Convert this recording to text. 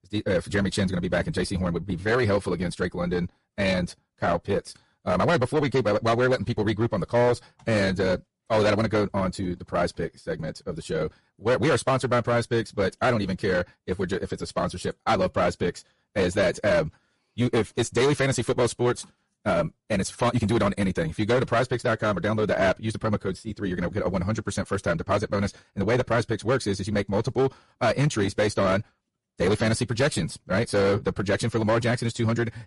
if, D, uh, if Jeremy is going to be back and J.C. Horn would be very helpful against Drake London and Kyle Pitts. Um, I want to before we keep while we're letting people regroup on the calls and uh, all of that. I want to go on to the prize pick segment of the show. Where we are sponsored by Prize Picks, but I don't even care if we're just if it's a sponsorship. I love Prize Picks, as that um you if it's daily fantasy football sports um and it's fun you can do it on anything if you go to prizepicks.com or download the app use the promo code c3 you're going to get a 100% first time deposit bonus and the way that prizepicks works is, is you make multiple uh, entries based on daily fantasy projections right so the projection for lamar jackson is